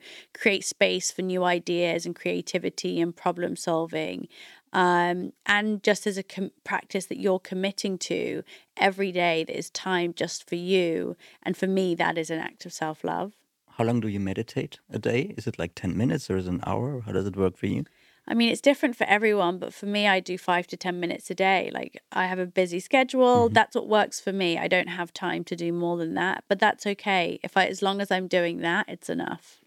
create space for new ideas and creativity and problem solving. Um, and just as a com- practice that you're committing to every day, that is time just for you. And for me, that is an act of self-love. How long do you meditate a day? Is it like ten minutes or is it an hour? How does it work for you? I mean, it's different for everyone. But for me, I do five to ten minutes a day. Like I have a busy schedule. Mm-hmm. That's what works for me. I don't have time to do more than that. But that's okay. If I, as long as I'm doing that, it's enough.